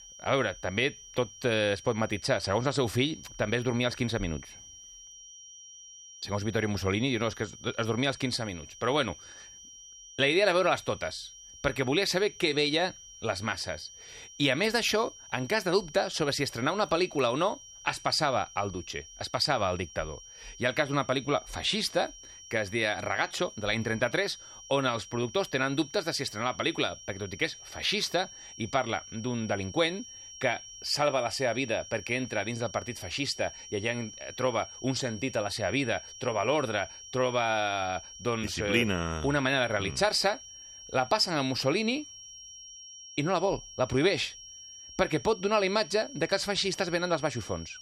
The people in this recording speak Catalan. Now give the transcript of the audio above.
a veure, també tot eh, es pot matitzar segons el seu fill també es dormia als 15 minuts Segons Vittorio Mussolini, diu, no, que es, es dormia als 15 minuts. Però, bueno, la idea era veure-les totes, perquè volia saber què veia les masses. I, a més d'això, en cas de dubte sobre si estrenar una pel·lícula o no, es passava al dutxe, es passava al dictador. I el cas d'una pel·lícula feixista, que es deia Ragazzo, de l'any 33, on els productors tenen dubtes de si estrenar la pel·lícula, perquè tot i que és feixista, i parla d'un delinqüent, que salva la seva vida perquè entra dins del partit feixista i allà troba un sentit a la seva vida, troba l'ordre, troba doncs, una manera de realitzar-se, mm. la passen a Mussolini i no la vol, la prohibeix. Perquè pot donar la imatge de que els feixistes venen dels baixos fons.